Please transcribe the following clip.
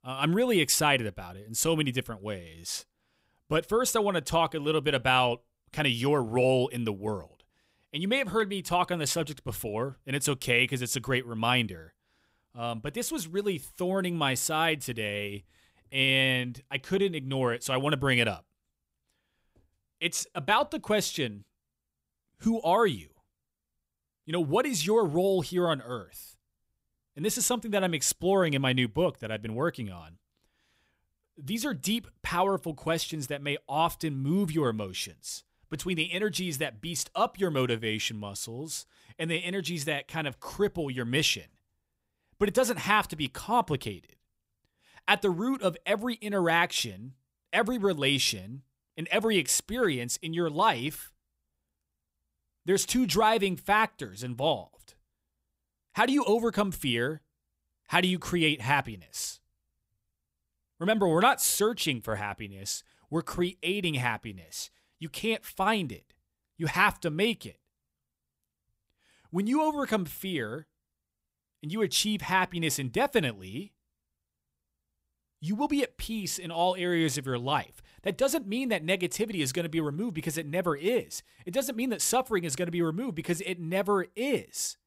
Uh, I'm really excited about it in so many different ways. But first I want to talk a little bit about kind of your role in the world. And you may have heard me talk on the subject before and it's okay because it's a great reminder. Um, but this was really thorning my side today and I couldn't ignore it, so I want to bring it up. It's about the question, who are you? You know what is your role here on earth? And this is something that I'm exploring in my new book that I've been working on. These are deep, powerful questions that may often move your emotions between the energies that beast up your motivation muscles and the energies that kind of cripple your mission. But it doesn't have to be complicated. At the root of every interaction, every relation, and every experience in your life, there's two driving factors involved. How do you overcome fear? How do you create happiness? Remember, we're not searching for happiness, we're creating happiness. You can't find it, you have to make it. When you overcome fear and you achieve happiness indefinitely, you will be at peace in all areas of your life. That doesn't mean that negativity is going to be removed because it never is, it doesn't mean that suffering is going to be removed because it never is.